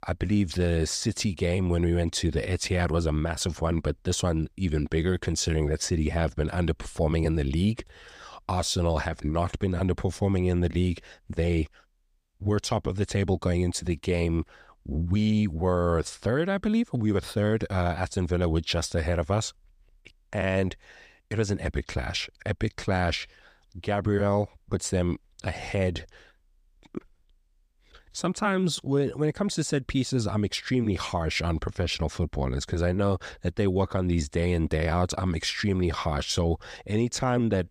i believe the city game when we went to the etihad was a massive one but this one even bigger considering that city have been underperforming in the league arsenal have not been underperforming in the league they we're top of the table going into the game. We were third, I believe. We were third. Uh, Aston Villa were just ahead of us. And it was an epic clash. Epic clash. Gabriel puts them ahead. Sometimes when, when it comes to set pieces, I'm extremely harsh on professional footballers because I know that they work on these day in, day out. I'm extremely harsh. So anytime that